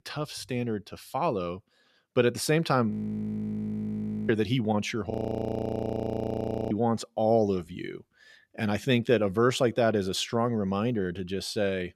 tough standard to follow. But at the same time, clear that He wants your whole wants all of you. And I think that a verse like that is a strong reminder to just say,